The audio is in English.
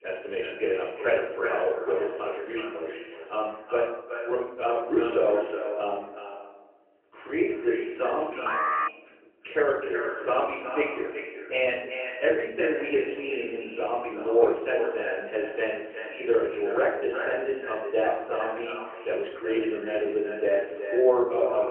estimation, get enough credit for how what his contribution was. Um, but R- uh, Russo um, created this zombie f- character, this zombie figure, and. Everything we have seen in zombie lore since then has been either a direct descendant of that zombie that was created in Night of the Living Dead or a, a,